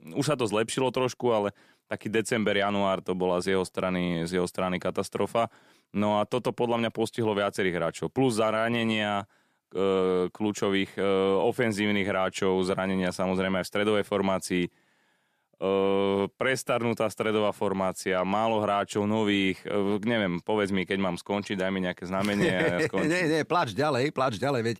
už sa to zlepšilo trošku, ale taký december, január to bola z jeho strany, z jeho strany katastrofa. No a toto podľa mňa postihlo viacerých hráčov, plus zranenia kľúčových ofenzívnych hráčov, zranenia samozrejme aj v stredovej formácii. Uh, prestarnutá stredová formácia, málo hráčov nových, uh, neviem, povedz mi, keď mám skončiť, daj mi nejaké znamenie. Nie, ja ne, plač ďalej, plač ďalej, veď